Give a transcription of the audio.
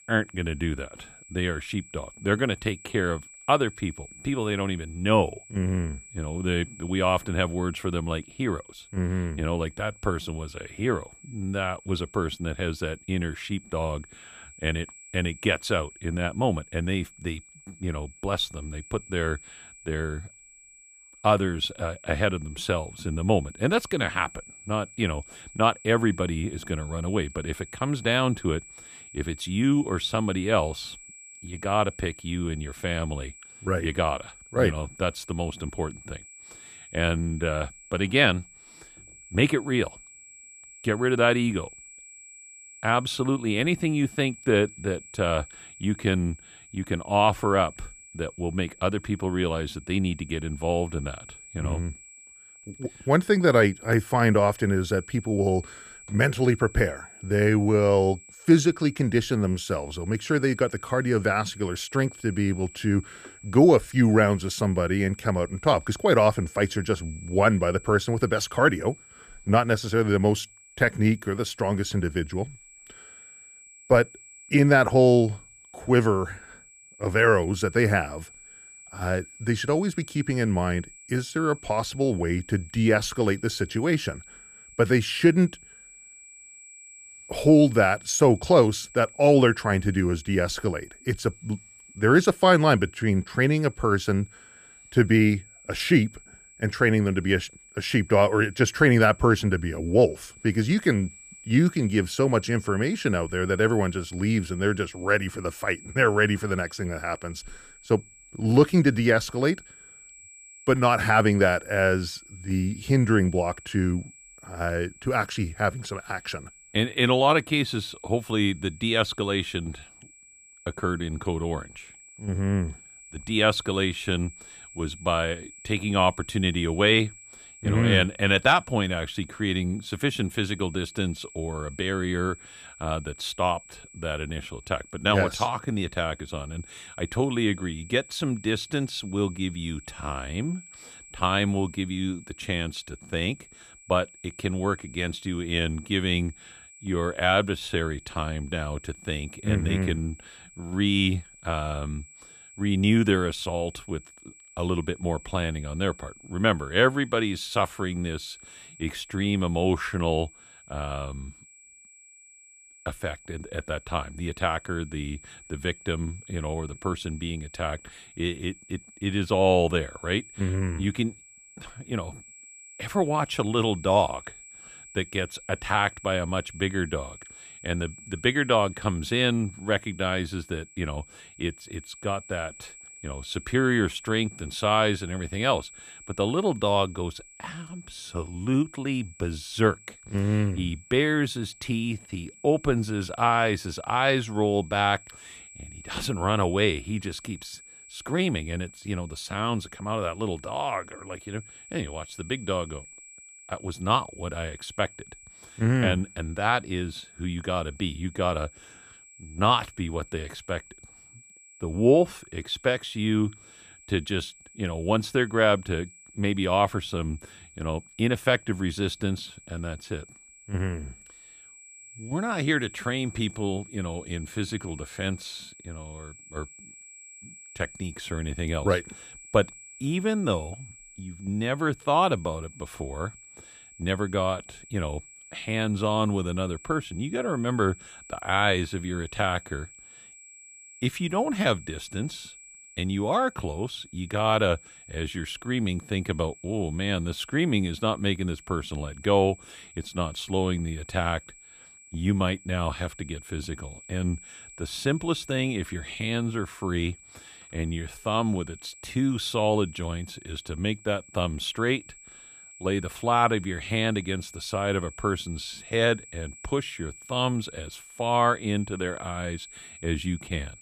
going to do that. They are sheepdog. They're going to take care of other people, people they don't even know. Mm-hmm. You know, they. We often have words for them like heroes. Mm-hmm. You know, like that person was a hero. That was a person that has that inner sheepdog, and it and it gets out in that moment. And they they you know bless them. They put their their Others uh, ahead of themselves in the moment, and that's going to happen. Not you know, not everybody is going to run away. But if it comes down to it, if it's you or somebody else, you got to pick you and your family. Right, you gotta. Right, you know that's the most important thing. And uh, but again, make it real. Get rid of that ego. Absolutely, anything you think that that uh, you can you can offer up. That will make other people realize that they need to get involved in that, you know? Mm-hmm. One thing that I, I find often is that people will mentally prepare. They will physically condition themselves. They'll make sure they've got the cardiovascular strength to be able to go a few rounds with somebody and come out on top. Because quite often fights are just won by the person with the best cardio, not necessarily the most technique or the strongest individual. But in that whole quiver of arrows that they have uh, they should always be keeping in mind is there a possible way to de-escalate the situation but they shouldn't hold that so close that all they're trying to do is de-escalate it's a, there is a fine line between training a person to be a sheep and training them to be a, a sheep dog or just training that person to be a wolf because you can you can give so much information out there that everyone just leaves, and they're just ready for the fight, and they're ready for the next thing that happens. So, looking to de-escalate, but not having that as the hindering block to uh, to actually having some action. And in, in a lot of cases, hopefully, the de-escalation occurred in Code Orange. Mm-hmm. The de-escalation was by taking opportunity away. You know, mm-hmm. and and at that point, actually creating sufficient physical distance or a barrier uh, that stopped that initial attack. But now yes. we're talking; the attack is on, and I totally agree. You get some distance, will give you time. Time will give you the chance to think, but it can work against you in giving your adversary time now to think, and mm-hmm. they can re um, renew their assault with a little bit more planning on their part. Remember, everybody's suffering this extreme emotional um effect at, at that time. The attacker, the the victim, you know, or the person being attacked, it it it, it is all there, right? Mm-hmm. You can you know ever watch a little dog that gets attacked by a much bigger dog and the the bigger dog comes in, recognizes that, you know, it's it's got that you know, superior strength and size and everything else. But the little dog goes absolutely berserk. Mm. He bears his teeth, he opens his eyes, his eyes roll back, and he doesn't run away. He just keeps screaming. And it's you know, the sounds that come out of that little dog are like, you know, and you watch the big dog go, that was not what I expected. Mm. And and that is who you gotta be. You gotta not be what they expected. The wolf expects you to just, you know, once they're grabbed, to maybe offer some, you know, ineffective resistance, and that's it. Mm-hmm. We're not here to train people, you know, in physical defense, you know, or, or techniques or anything else. Right. But even though you've never thought about it before, never got, you know, hands on with another person, you got to remember the eyes of your attacker. If you don't have distance and you are close, you gotta, as you're screaming, think about, oh man, the screaming is not making this person let go. It's not slowing the attack. You might now have to get physical. And the simplest thing, if your hands are free and your thumb with its two solid joints, is to make that thumb straight, lay the flat of your hand against the side of a person's head, and push your thumbs as far into their eyes as you can